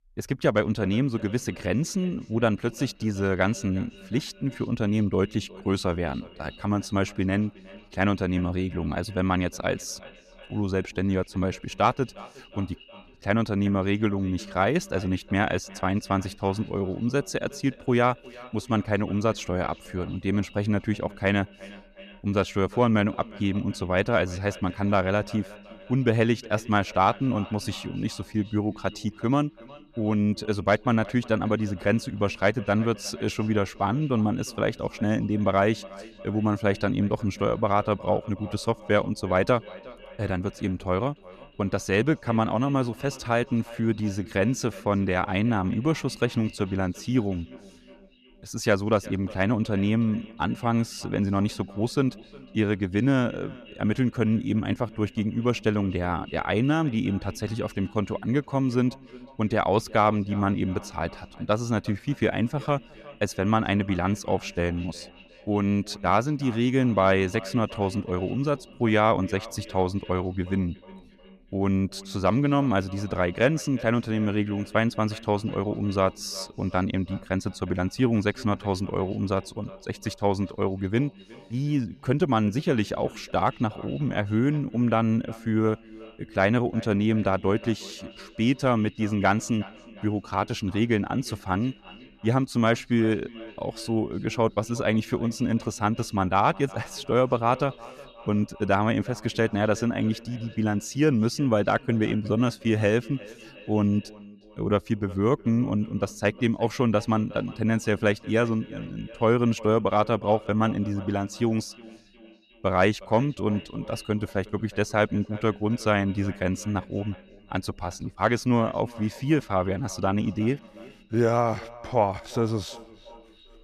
Es gibt ja bei Unternehmen so gewisse Grenzen, wo dann plötzlich diese ganzen Pflichten für Unternehmen deutlich größer werden. Da kann man zum Beispiel nennen, die Kleinunternehmerregelungen. Also wenn man jetzt als solo selbstständiger zum Beispiel startet und die Kleinunternehmerregelung nicht reist, also nicht mehr als 22.000 Euro Umsätze erzielt pro Jahr, muss man keine Umsatzsteuer abführen und dementsprechend natürlich auch keine Umsatzsteuervoranmeldung abgeben und so weiter. Also das heißt, man kann da relativ unbehelligt erstmal starten und muss sich um nicht so viel Bürokratie kümmern und sobald man natürlich dann aber diese Grenze überschreitet, dann wird es schon wieder spannend und man ist vielleicht auch schnell in dem Bereich, wo man vielleicht dann eben doch einen Steuerberater braucht, eine gute Software und so weiter, dann wird es eben teurer. Und dasselbe kann man auch nochmal so festhalten für diese Grenze von der Einnahmenüberschussrechnung zur Bilanzierung. Es ist ja so, dass eben kleine Unternehmen anfangs, wenn sie noch nicht so groß sind, ihre Gewinne ermitteln können, eben einfach durch Gegenüberstellung der, der Einnahmen, die eben tatsächlich auf dem Konto angekommen sind und der Ausgaben, die man eben bezahlt hat. Und das ist natürlich viel, viel einfacher, als wenn man eine Bilanz aufstellen muss. Und da sind die Regeln bei 600.000 Euro Umsatz pro Jahr und 60.000 Euro Gewinn. Und zusammengenommen, also diese drei Grenzen, Kleinunternehmerregelung, 22.000 Euro Umsatz und dann eben die Grenze zur Bilanzierung, 600.000 Euro Umsatz und 60.000 Euro Gewinn, die könnte man sicherlich auch stark nach oben erhöhen, um dann für kleinere Unternehmen da deutlich später mit diesen ganzen bürokratischen Regeln anzufangen. Wir haben zum Beispiel auch so geschaut, was ist eigentlich für uns ein interessantes Mandat jetzt als Steuerberater? Und da haben wir eben festgestellt, naja, das sind eigentlich die, die bilanzieren müssen, weil da können wir eben besonders viel helfen und oder viel bewirken. Und, und das zeigt eben auch schon, dass man dann tendenziell vielleicht eher so einen, einen teuren Steuerberater braucht, wenn man in diesen Bilanzierungsbereich kommt. Und, und das könnte vielleicht wirklich deshalb ein guter Grund sein, diese Grenzen nach oben anzupassen. Die Frage ist nur, auf wie viel, Fabian? Hast du da eine Idee? Ja, boah, das ist.